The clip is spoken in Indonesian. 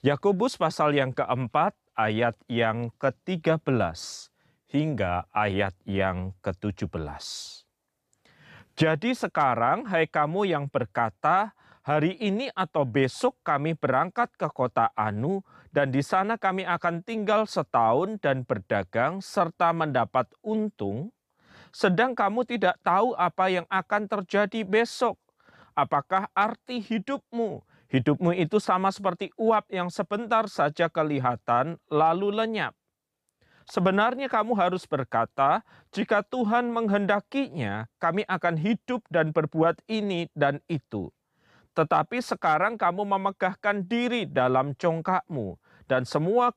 Yakobus pasal yang keempat, ayat yang ke-13 hingga ayat yang ke-17. Jadi sekarang, hai kamu yang berkata, Hari ini atau besok, kami berangkat ke kota Anu, dan di sana kami akan tinggal setahun dan berdagang serta mendapat untung. Sedang kamu tidak tahu apa yang akan terjadi besok. Apakah arti hidupmu? Hidupmu itu sama seperti uap yang sebentar saja kelihatan lalu lenyap. Sebenarnya, kamu harus berkata, "Jika Tuhan menghendakinya, kami akan hidup dan berbuat ini dan itu." Tetapi sekarang kamu memegahkan diri dalam congkakmu, dan semua